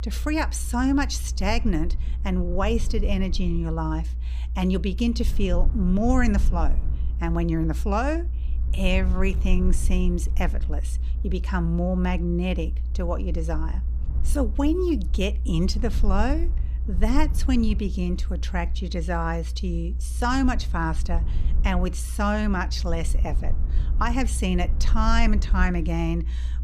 to free up so much stagnant and wasted energy in your life, and you'll begin to feel more in the flow. And when you're in the flow, everything seems effortless. You become more magnetic to what you desire. So, when you get into the flow, that's when you begin to attract your desires to you so much faster and with so much less effort. I have seen it time and time again